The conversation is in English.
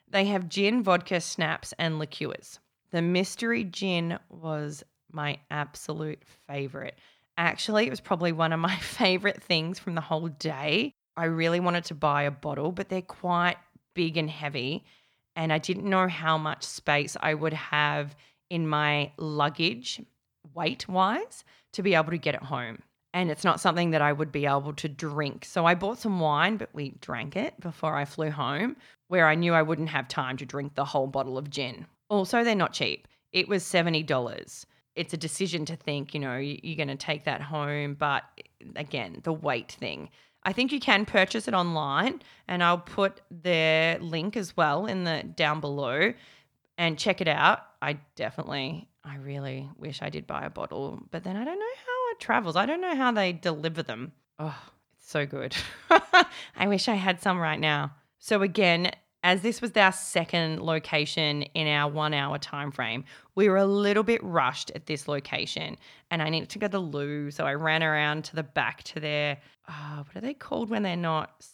They have gin, vodka, snaps, and liqueurs. The mystery gin was my absolute favorite. Actually, it was probably one of my favorite things from the whole day. I really wanted to buy a bottle, but they're quite big and heavy. And I didn't know how much space I would have in my luggage, weight wise, to be able to get it home and it's not something that i would be able to drink so i bought some wine but we drank it before i flew home where i knew i wouldn't have time to drink the whole bottle of gin also they're not cheap it was $70 it's a decision to think you know you're going to take that home but again the weight thing i think you can purchase it online and i'll put their link as well in the down below and check it out i definitely i really wish i did buy a bottle but then i don't know how travels i don't know how they deliver them oh it's so good i wish i had some right now so again as this was our second location in our one hour time frame we were a little bit rushed at this location and i needed to go to the loo so i ran around to the back to their uh, what are they called when they're not